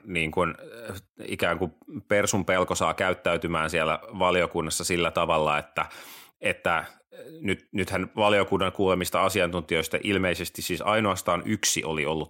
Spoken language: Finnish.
niin kuin ikään kuin persun pelko saa käyttäytymään siellä valiokunnassa sillä tavalla, että, että nyt, nythän valiokunnan kuulemista asiantuntijoista ilmeisesti siis ainoastaan yksi oli